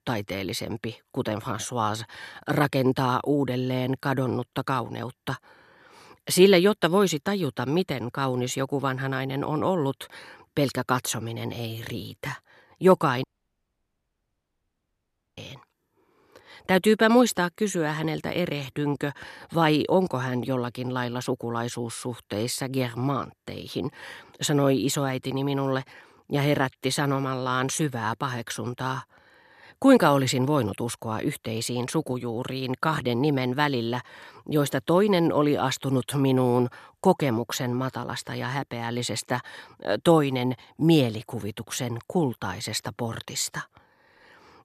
taiteellisempi, kuten Françoise, rakentaa uudelleen kadonnutta kauneutta. Sillä jotta voisi tajuta, miten kaunis joku vanhanainen on ollut, pelkä katsominen ei riitä. Jokainen erikseen. Täytyypä muistaa kysyä häneltä erehdynkö vai onko hän jollakin lailla sukulaisuussuhteissa germaanteihin, sanoi isoäitini minulle ja herätti sanomallaan syvää paheksuntaa. Kuinka olisin voinut uskoa yhteisiin sukujuuriin kahden nimen välillä, joista toinen oli astunut minuun kokemuksen matalasta ja häpeällisestä, toinen mielikuvituksen kultaisesta portista?